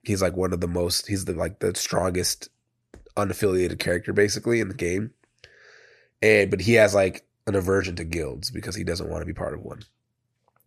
he's like one of the most he's the like the strongest unaffiliated character basically in the game and but he has like an aversion to guilds because he doesn't want to be part of one